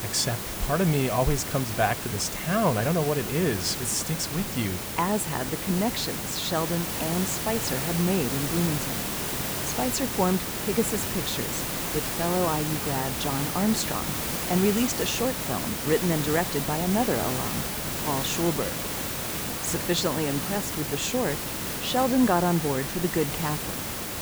Except part of me always comes back to this town. I don't know what it is. It sticks with you. As had the connections Sheldon and Spicer had made in Bloomington. Spicer formed Pigasus Pictures with fellow IU grad John Armstrong and released a short film written and directed by another alum, Paul Schulberg. Sufficiently impressed with the short, Sheldon got on board for the good Catholic